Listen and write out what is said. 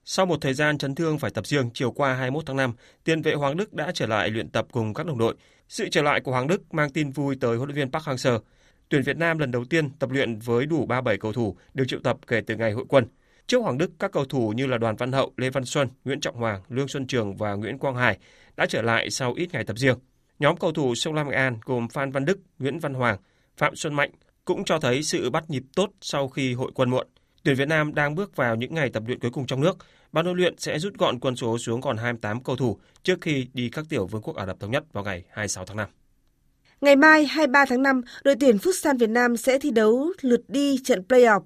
Sau một thời gian chấn thương phải tập riêng chiều qua 21 tháng 5, tiền vệ Hoàng Đức đã trở lại luyện tập cùng các đồng đội. Sự trở lại của Hoàng Đức mang tin vui tới huấn luyện viên Park Hang-seo. Tuyển Việt Nam lần đầu tiên tập luyện với đủ 37 cầu thủ được triệu tập kể từ ngày hội quân. Trước Hoàng Đức, các cầu thủ như là Đoàn Văn Hậu, Lê Văn Xuân, Nguyễn Trọng Hoàng, Lương Xuân Trường và Nguyễn Quang Hải đã trở lại sau ít ngày tập riêng. Nhóm cầu thủ sông Lam Nghệ An gồm Phan Văn Đức, Nguyễn Văn Hoàng, Phạm Xuân Mạnh cũng cho thấy sự bắt nhịp tốt sau khi hội quân muộn. Tuyển Việt Nam đang bước vào những ngày tập luyện cuối cùng trong nước. Ban huấn luyện sẽ rút gọn quân số xuống còn 28 cầu thủ trước khi đi các tiểu vương quốc Ả Rập Thống Nhất vào ngày 26 tháng 5. Ngày mai 23 tháng 5, đội tuyển Futsal Việt Nam sẽ thi đấu lượt đi trận